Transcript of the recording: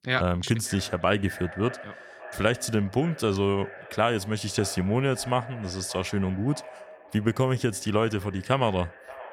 ähm, künstlich herbeigeführt wird. Ja. Vielleicht zu dem Punkt, also klar, jetzt möchte ich Testimonials machen, das ist zwar schön und gut, wie bekomme ich jetzt die Leute vor die Kamera?